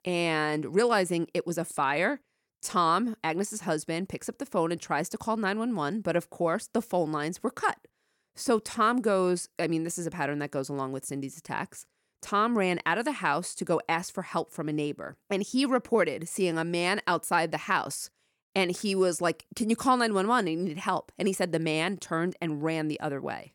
and realizing it was a fire. Tom, Agnes's husband, picks up the phone and tries to call 911, but of course the phone lines were cut. So Tom goes I mean, this is a pattern that goes along with Cindy's attacks. Tom ran out of the house to go ask for help from a neighbor, and he reported seeing a man outside the house. And he was like, Can you call 911? He needed help. And he said, The man turned and ran the other way.